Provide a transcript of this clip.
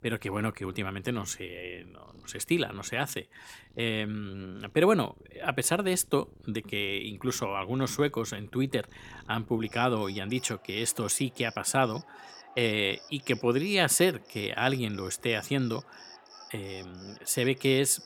que bueno, que últimamente no se, no, no se estila, no se hace. Eh, pero bueno, a pesar de esto, de que incluso algunos suecos en Twitter han publicado y han dicho que esto sí que ha pasado eh, y que podría ser que alguien lo esté haciendo, eh, se ve que es,